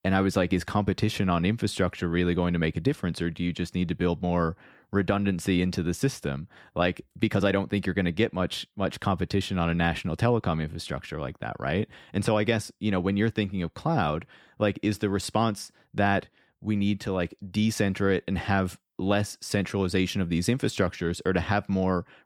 and i was like is competition on infrastructure really going to make a difference or do you just need to build more redundancy into the system like because i don't think you're going to get much much competition on a national telecom infrastructure like that right and so i guess you know when you're thinking of cloud like is the response that we need to like decenter it and have less centralization of these infrastructures or to have more